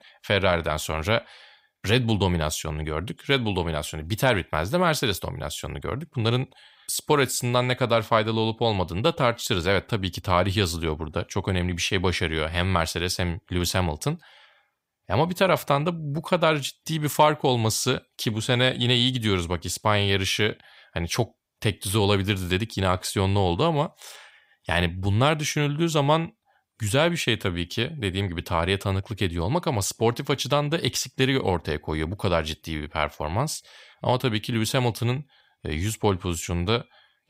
Ferrari'den sonra Red Bull dominasyonunu gördük. Red Bull dominasyonu biter bitmez de Mercedes dominasyonunu gördük. Bunların Spor açısından ne kadar faydalı olup olmadığını da tartışırız. Evet tabii ki tarih yazılıyor burada. Çok önemli bir şey başarıyor hem Mercedes hem Lewis Hamilton. Ama bir taraftan da bu kadar ciddi bir fark olması ki bu sene yine iyi gidiyoruz. Bak İspanya yarışı hani çok tek düze olabilirdi dedik yine aksiyonlu oldu ama yani bunlar düşünüldüğü zaman güzel bir şey tabii ki dediğim gibi tarihe tanıklık ediyor olmak ama sportif açıdan da eksikleri ortaya koyuyor bu kadar ciddi bir performans. Ama tabii ki Lewis Hamilton'ın 100 pol pozisyonunda